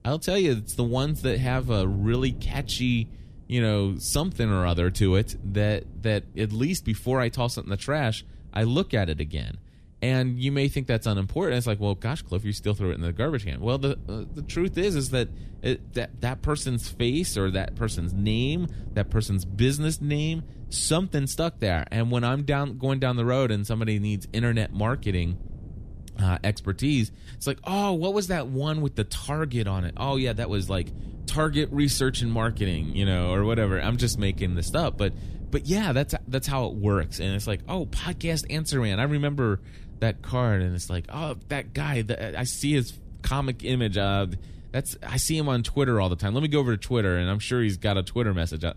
I'll tell you it's the ones that have a really catchy you know something or other to it that that at least before I toss it in the trash, I look at it again. And you may think that's unimportant. It's like, well, gosh, Cliff, you still throw it in the garbage can. Well, the uh, the truth is, is that it, that that person's face or that person's name, that person's business name, something stuck there. And when I'm down going down the road, and somebody needs internet marketing uh, expertise, it's like, oh, what was that one with the target on it? Oh yeah, that was like. Target research and marketing, you know, or whatever. I'm just making this up, but, but yeah, that's that's how it works. And it's like, oh, podcast answer man. I remember that card, and it's like, oh, that guy. That I see his comic image. Uh, that's I see him on Twitter all the time. Let me go over to Twitter, and I'm sure he's got a Twitter message.